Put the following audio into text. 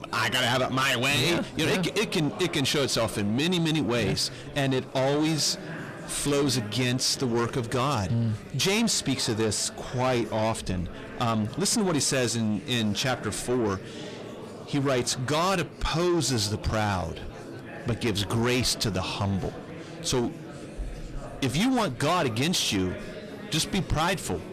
i gotta have it my way yeah, you know yeah. it, it can it can show itself in many many ways yeah. and it always flows against the work of god mm. james speaks of this quite often um, listen to what he says in in chapter 4 he writes god opposes the proud but gives grace to the humble so if you want god against you just be prideful